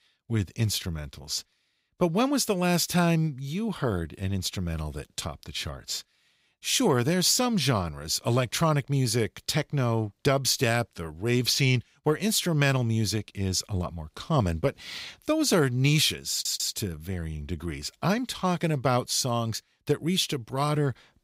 With instrumentals. But when was the last time you heard an instrumental that topped the charts? Sure, there's some genres, electronic music, techno, dubstep, the rave scene, where instrumental music is a lot more common, but those are niches to varying degrees. I'm talking about songs that reached a broader,